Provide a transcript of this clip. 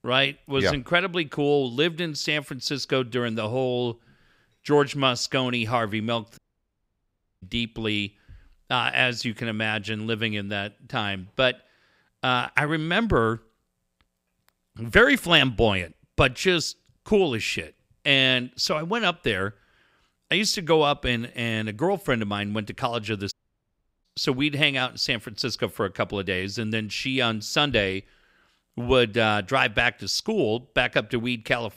right? Was yeah. incredibly cool, lived in San Francisco during the whole George Moscone, Harvey Milk thing, deeply, uh, as you can imagine, living in that time. But uh, I remember very flamboyant, but just cool as shit. And so I went up there. I used to go up, and, and a girlfriend of mine went to College of the So we'd hang out in San Francisco for a couple of days, and then she on Sunday would uh, drive back to school, back up to Weed,